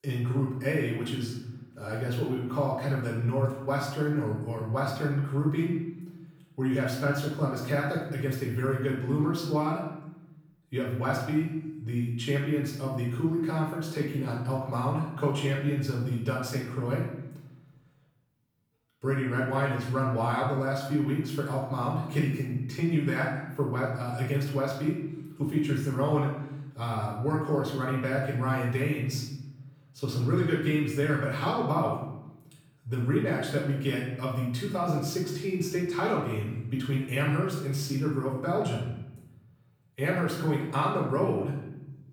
in Group A, which is, uh, I guess, what we would call kind of the Northwestern or, or Western grouping, where you have Spencer Columbus Catholic against a very good Bloomer squad. You have Westby, the champions of the Cooley Conference, taking on Elk Mound, co champions of the Dun St. Croix. Brady Redwine has run wild the last few weeks for Elk Mound. Can he continue that for uh, against Westby? Who features their own uh, workhorse running back in Ryan Danes? So some really good games there. But how about the rematch that we get of the 2016 state title game between Amherst and Cedar Grove Belgium? Amherst going on the